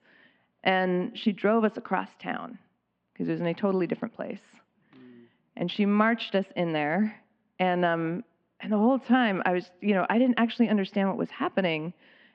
and she drove us across town because it was in a totally different place, mm. and she marched us in there and um and the whole time, I was, you know, I didn't actually understand what was happening.